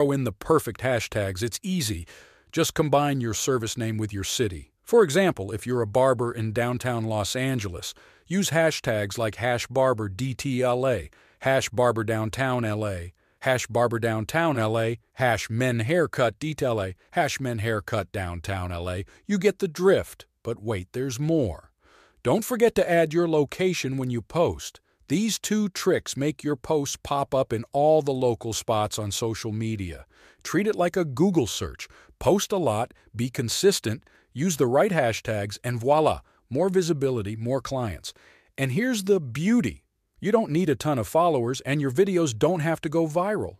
in the perfect hashtags. It's easy. Just combine your service name with your city. For example, if you're a barber in downtown Los Angeles, use hashtags like #hashbarberDTLA #hashbarberdowntownLA. Hash barber downtown LA, hash men haircut detail a, hash men haircut downtown LA. You get the drift, but wait, there's more. Don't forget to add your location when you post. These two tricks make your posts pop up in all the local spots on social media. Treat it like a Google search. Post a lot, be consistent, use the right hashtags, and voila, more visibility, more clients. And here's the beauty. You don't need a ton of followers and your videos don't have to go viral.